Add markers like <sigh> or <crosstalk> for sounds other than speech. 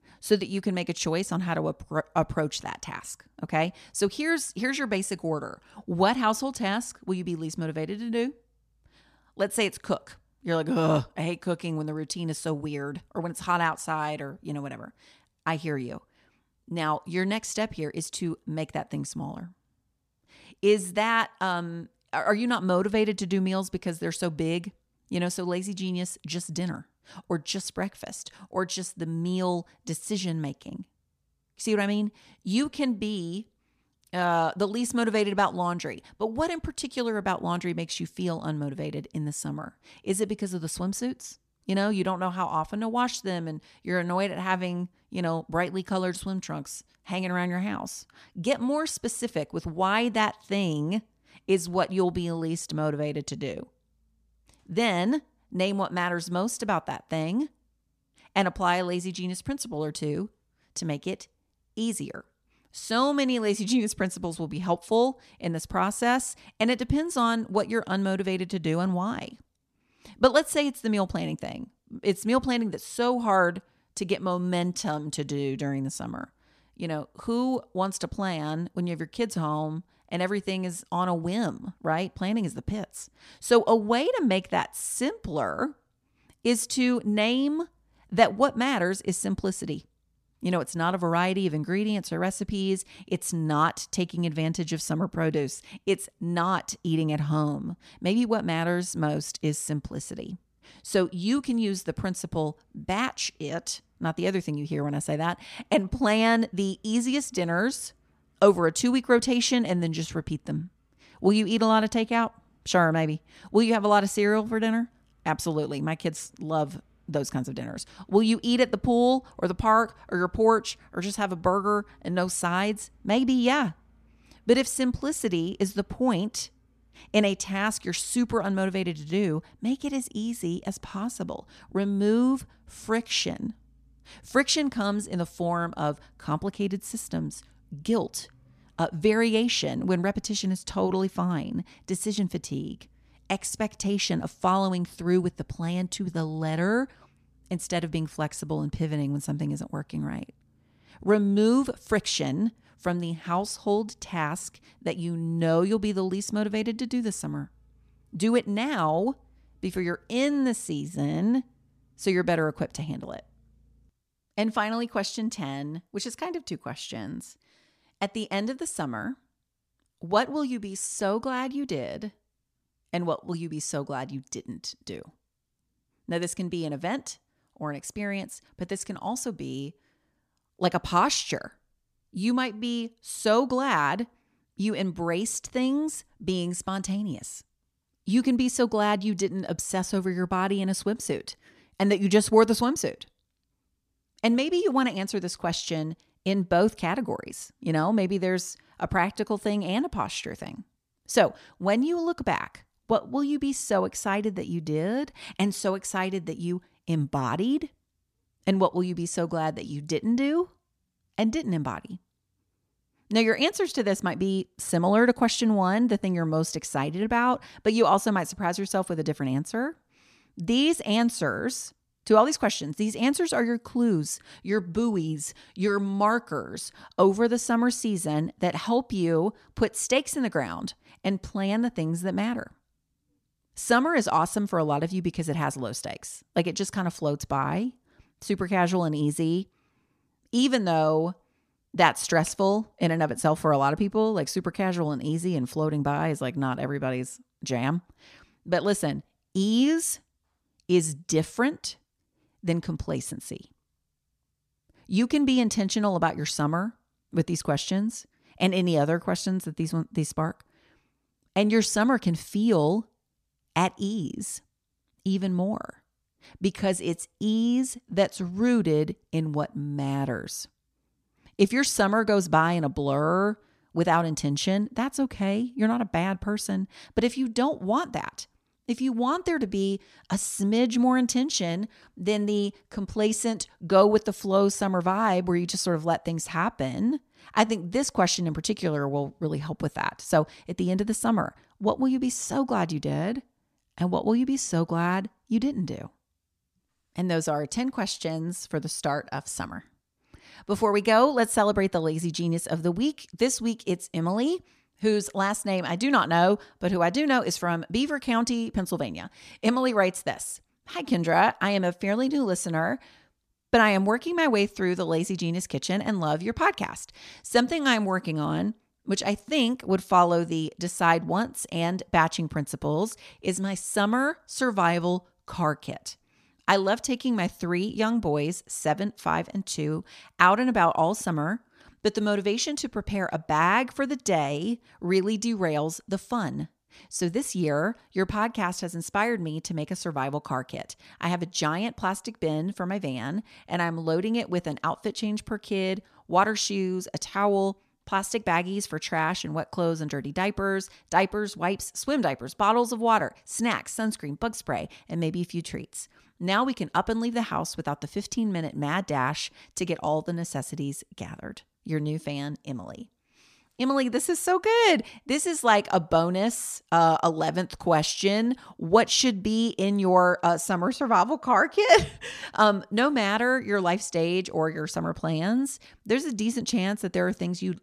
so that you can make a choice on how to approach that task, okay? So here's here's your basic order. What household task will you be least motivated to do? Let's say it's cook. You're like, "Ugh, I hate cooking when the routine is so weird or when it's hot outside or, you know, whatever." I hear you. Now, your next step here is to make that thing smaller. Is that um are you not motivated to do meals because they're so big? You know, so lazy genius, just dinner or just breakfast or just the meal decision making. See what I mean? You can be uh, the least motivated about laundry. But what in particular about laundry makes you feel unmotivated in the summer? Is it because of the swimsuits? You know, you don't know how often to wash them and you're annoyed at having, you know, brightly colored swim trunks hanging around your house. Get more specific with why that thing is what you'll be least motivated to do. Then name what matters most about that thing and apply a lazy genius principle or two to make it easier. So many lazy genius principles will be helpful in this process, and it depends on what you're unmotivated to do and why. But let's say it's the meal planning thing it's meal planning that's so hard to get momentum to do during the summer. You know, who wants to plan when you have your kids home? And everything is on a whim, right? Planning is the pits. So, a way to make that simpler is to name that what matters is simplicity. You know, it's not a variety of ingredients or recipes, it's not taking advantage of summer produce, it's not eating at home. Maybe what matters most is simplicity. So, you can use the principle batch it, not the other thing you hear when I say that, and plan the easiest dinners over a 2 week rotation and then just repeat them. Will you eat a lot of takeout? Sure, maybe. Will you have a lot of cereal for dinner? Absolutely. My kids love those kinds of dinners. Will you eat at the pool or the park or your porch or just have a burger and no sides? Maybe, yeah. But if simplicity is the point in a task you're super unmotivated to do, make it as easy as possible. Remove friction. Friction comes in the form of complicated systems. Guilt, uh, variation when repetition is totally fine, decision fatigue, expectation of following through with the plan to the letter instead of being flexible and pivoting when something isn't working right. Remove friction from the household task that you know you'll be the least motivated to do this summer. Do it now before you're in the season so you're better equipped to handle it. And finally, question 10, which is kind of two questions. At the end of the summer, what will you be so glad you did and what will you be so glad you didn't do? Now, this can be an event or an experience, but this can also be like a posture. You might be so glad you embraced things being spontaneous. You can be so glad you didn't obsess over your body in a swimsuit and that you just wore the swimsuit. And maybe you want to answer this question. In both categories. You know, maybe there's a practical thing and a posture thing. So when you look back, what will you be so excited that you did and so excited that you embodied? And what will you be so glad that you didn't do and didn't embody? Now, your answers to this might be similar to question one, the thing you're most excited about, but you also might surprise yourself with a different answer. These answers. To all these questions, these answers are your clues, your buoys, your markers over the summer season that help you put stakes in the ground and plan the things that matter. Summer is awesome for a lot of you because it has low stakes. Like it just kind of floats by super casual and easy, even though that's stressful in and of itself for a lot of people. Like super casual and easy and floating by is like not everybody's jam. But listen, ease is different. Than complacency. You can be intentional about your summer with these questions and any other questions that these, one, these spark. And your summer can feel at ease even more because it's ease that's rooted in what matters. If your summer goes by in a blur without intention, that's okay. You're not a bad person. But if you don't want that, if you want there to be a smidge more intention than the complacent go with the flow summer vibe where you just sort of let things happen, I think this question in particular will really help with that. So, at the end of the summer, what will you be so glad you did? And what will you be so glad you didn't do? And those are 10 questions for the start of summer. Before we go, let's celebrate the lazy genius of the week. This week, it's Emily. Whose last name I do not know, but who I do know is from Beaver County, Pennsylvania. Emily writes this Hi, Kendra. I am a fairly new listener, but I am working my way through the Lazy Genius Kitchen and love your podcast. Something I'm working on, which I think would follow the decide once and batching principles, is my summer survival car kit. I love taking my three young boys, seven, five, and two, out and about all summer. But the motivation to prepare a bag for the day really derails the fun. So, this year, your podcast has inspired me to make a survival car kit. I have a giant plastic bin for my van, and I'm loading it with an outfit change per kid, water shoes, a towel, plastic baggies for trash and wet clothes and dirty diapers, diapers, wipes, swim diapers, bottles of water, snacks, sunscreen, bug spray, and maybe a few treats. Now we can up and leave the house without the 15 minute mad dash to get all the necessities gathered. Your new fan, Emily. Emily, this is so good. This is like a bonus eleventh uh, question. What should be in your uh, summer survival car kit? <laughs> um, no matter your life stage or your summer plans, there's a decent chance that there are things you'd